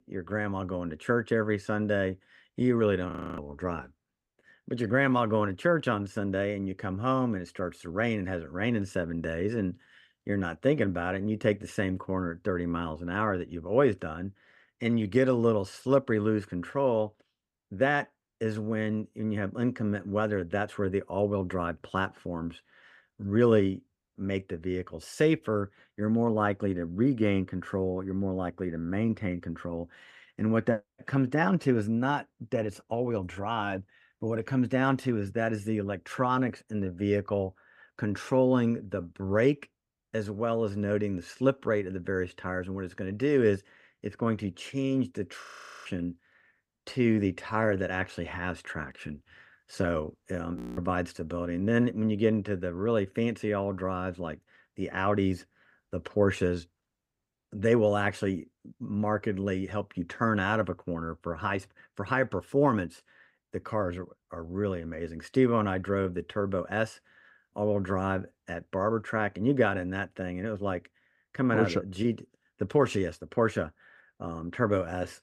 your grandma going to church every Sunday, you really don't all-wheel drive. But your grandma going to church on Sunday and you come home and it starts to rain and hasn't rained in 7 days and you're not thinking about it and you take the same corner at 30 miles an hour that you've always done and you get a little slippery lose control, that is when when you have inclement weather, that's where the all-wheel drive platforms really make the vehicle safer you're more likely to regain control you're more likely to maintain control and what that comes down to is not that it's all wheel drive but what it comes down to is that is the electronics in the vehicle controlling the brake as well as noting the slip rate of the various tires and what it's going to do is it's going to change the traction to the tire that actually has traction so um, provides stability, and then when you get into the really fancy all drives like the Audis, the Porsches, they will actually markedly help you turn out of a corner for high for high performance. The cars are are really amazing. Steve and I drove the Turbo S all wheel drive at Barber Track, and you got in that thing, and it was like coming Portia. out of the, G- the Porsche yes, the Porsche um, Turbo S